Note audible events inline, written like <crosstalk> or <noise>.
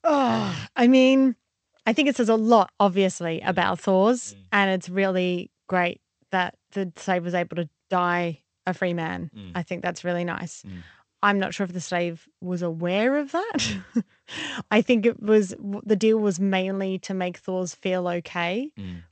Oh, I mean, I think it says a lot, obviously, about Thors, mm. and it's really great that the slave was able to die a free man. Mm. I think that's really nice. Mm. I'm not sure if the slave was aware of that. Mm. <laughs> I think it was, the deal was mainly to make Thors feel okay.